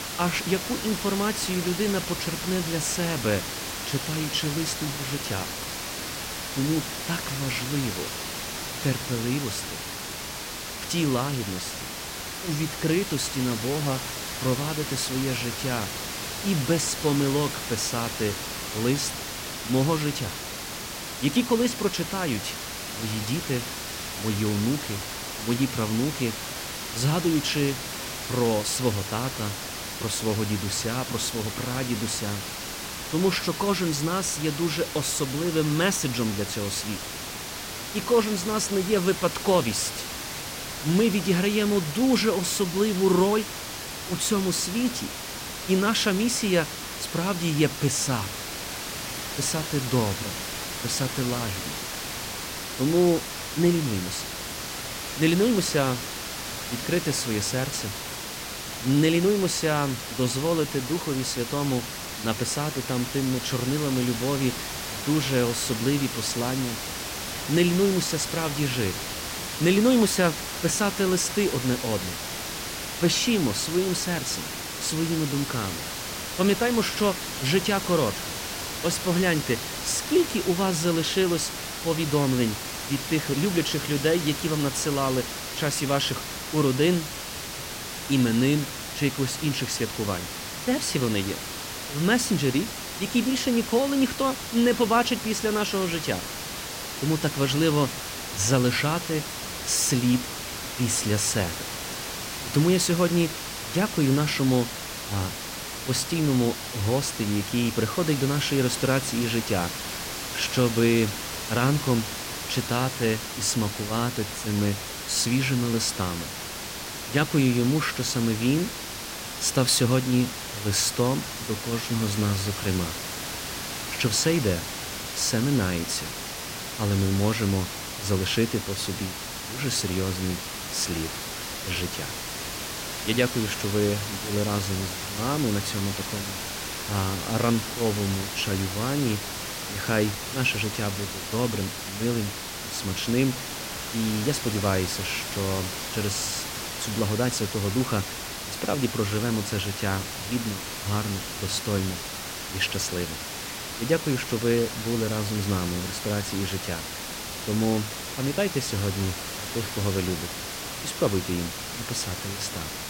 Аж яку інформацію людина почерпне для себе, читаючи лист мого життя? Тому так важливо. В терпеливості, в тій лагідності, у відкритості на Бога провадити своє життя і без помилок писати лист мого життя, який колись прочитають мої діти, мої онуки, мої правнуки, згадуючи про свого тата, про свого дідуся, про свого прадідуся, тому що кожен з нас є дуже особливим меседжем для цього світу. І кожен з нас не є випадковість, ми відіграємо дуже особливу роль у цьому світі, і наша місія справді є писати, писати добре, писати лагідно. Тому не лінуймося, не лінуймося відкрити своє серце, не лінуймося дозволити Духові Святому написати там тими чорнилами любові дуже особливі послання. Не лінуймося справді жити, не лінуймося писати листи одне одному. Пишімо своїм серцем, своїми думками. Пам'ятаймо, що життя коротке. Ось погляньте, скільки у вас залишилось повідомлень від тих люблячих людей, які вам надсилали в часі ваших уродин, іменин чи якихось інших святкувань. Де всі вони є? В месенджері, які більше ніколи ніхто не побачить після нашого життя. Тому так важливо залишати слід після себе. І тому я сьогодні дякую нашому а, постійному гостеві, який приходить до нашої ресторації життя, щоб ранком читати і смакувати цими свіжими листами. Дякую йому, що саме він став сьогодні листом до кожного з нас, зокрема, що все йде, все минається. Але ми можемо залишити по собі дуже серйозний слід життя. Я дякую, що ви були разом з нами на цьому такому ранковому чаюванні. Нехай наше життя буде добрим, милим і смачним. І я сподіваюся, що через цю благодать Святого Духа ми справді проживемо це життя гідно, гарно, достойно. І щасливим. Я дякую, що ви були разом з нами в ресторації життя. Тому пам'ятайте сьогодні про тих, кого ви любите, і спробуйте їм написати листа.